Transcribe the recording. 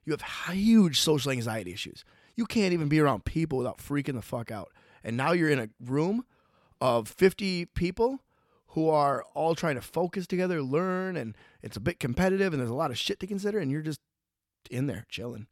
You have huge social anxiety issues. You can't even be around people without freaking the fuck out. And now you're in a room of 50 people who are all trying to focus together, learn, and it's a bit competitive and there's a lot of shit to consider and you're just in there chilling,